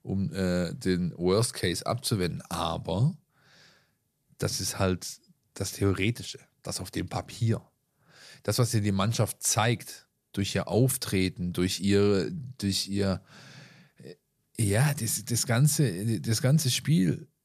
um äh, den Worst-Case abzuwenden. Aber das ist halt das Theoretische, das auf dem Papier, das, was dir die Mannschaft zeigt durch ihr Auftreten durch ihre, durch ihr ja das, das ganze das ganze Spiel